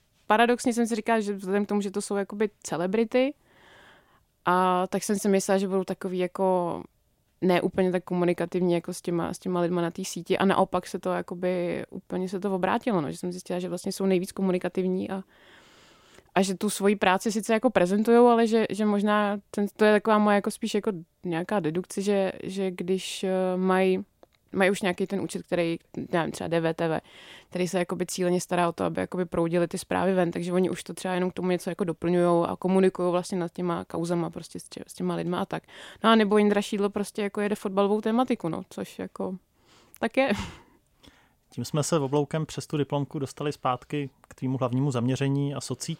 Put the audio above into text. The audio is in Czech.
paradoxně jsem si říkal, že vzhledem k tomu, že to jsou jakoby celebrity, a tak jsem si myslela, že budou takový jako neúplně tak komunikativní jako s těma, s těma lidma na té síti a naopak se to jakoby, úplně se to obrátilo, no. že jsem zjistila, že vlastně jsou nejvíc komunikativní a a že tu svoji práci sice jako prezentují, ale že, že, možná ten, to je taková moje jako spíš jako nějaká dedukce, že, že, když mají maj už nějaký ten účet, který, nevím, třeba DVTV, který se jakoby cíleně stará o to, aby jakoby proudili ty zprávy ven, takže oni už to třeba jenom k tomu něco jako doplňují a komunikují vlastně nad těma kauzama prostě s těma lidma a tak. No a nebo Indra Šídlo prostě jako jede fotbalovou tématiku, no, což jako tak je. Tím jsme se v obloukem přes tu diplomku dostali zpátky k tvému hlavnímu zaměření a co